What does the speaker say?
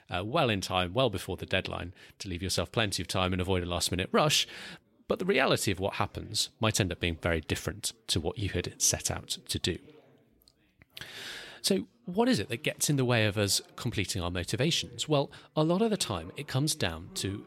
uh, well in time, well before the deadline, to leave yourself plenty of time and avoid a last-minute rush. but the reality of what happens might end up being very different to what you had set out to do. So, what is it that gets in the way of us completing our motivations? Well, a lot of the time, it comes down to